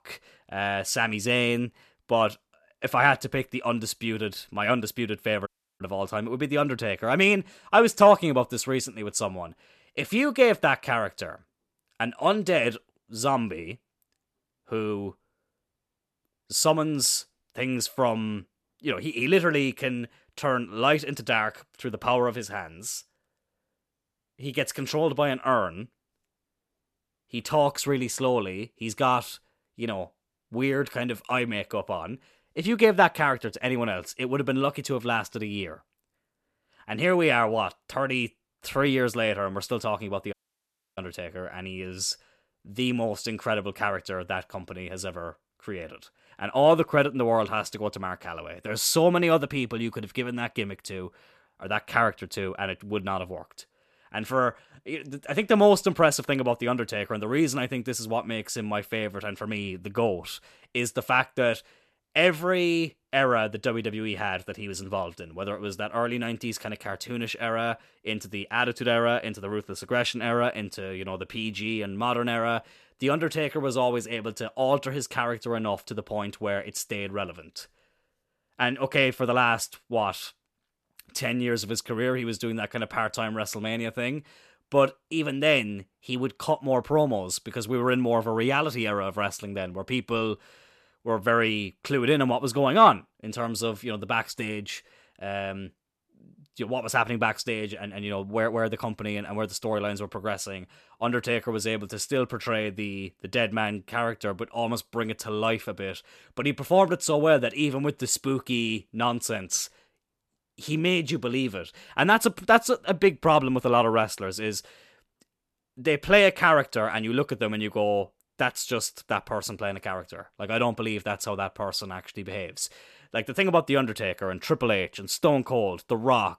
Uh, Sami Zayn. But if I had to pick the undisputed, my undisputed favourite of all time, it would be The Undertaker. I mean, I was talking about this recently with someone. If you gave that character an undead zombie who summons things from. You know, he, he literally can turn light into dark through the power of his hands. He gets controlled by an urn. He talks really slowly. He's got, you know, weird kind of eye makeup on. If you gave that character to anyone else, it would have been lucky to have lasted a year. And here we are, what, 33 years later, and we're still talking about The Undertaker, and he is the most incredible character that company has ever created. And all the credit in the world has to go to Mark Calloway. There's so many other people you could have given that gimmick to, or that character to, and it would not have worked. And for, I think the most impressive thing about The Undertaker, and the reason I think this is what makes him my favorite, and for me, the GOAT, is the fact that every era that WWE had that he was involved in, whether it was that early 90s kind of cartoonish era, into the attitude era, into the ruthless aggression era, into, you know, the PG and modern era, The Undertaker was always able to alter his character enough to the point where it stayed relevant. And okay, for the last, what? 10 years of his career he was doing that kind of part-time wrestlemania thing but even then he would cut more promos because we were in more of a reality era of wrestling then where people were very clued in on what was going on in terms of you know the backstage um, you know, what was happening backstage and, and you know where, where the company and, and where the storylines were progressing undertaker was able to still portray the the dead man character but almost bring it to life a bit but he performed it so well that even with the spooky nonsense he made you believe it. And that's, a, that's a, a big problem with a lot of wrestlers is they play a character and you look at them and you go, that's just that person playing a character. Like, I don't believe that's how that person actually behaves. Like, the thing about The Undertaker and Triple H and Stone Cold, The